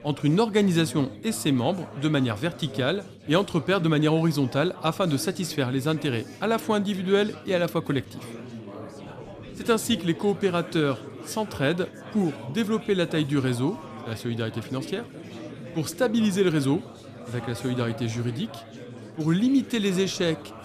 entre une organisation et ses membres de manière verticale et entre pairs de manière horizontale afin de satisfaire les intérêts à la fois individuels et à la fois collectifs. C'est ainsi que les coopérateurs s'entraident pour développer la taille du réseau, c'est la solidarité financière, pour stabiliser le réseau, avec la solidarité juridique, pour limiter les échecs